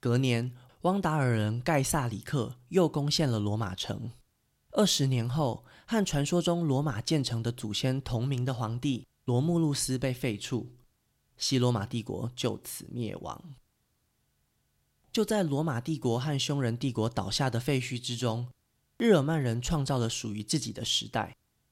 隔年，汪达尔人盖萨里克又攻陷了罗马城。二十年后，和传说中罗马建成的祖先同名的皇帝罗穆路斯被废黜。”西罗马帝国就此灭亡。就在罗马帝国和匈人帝国倒下的废墟之中，日耳曼人创造了属于自己的时代